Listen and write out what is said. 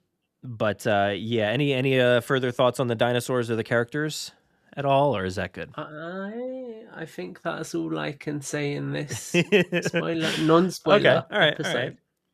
but uh yeah any any uh, further thoughts on the dinosaurs or the characters at all or is that good i i think that's all i can say in this spoiler non-spoiler okay all right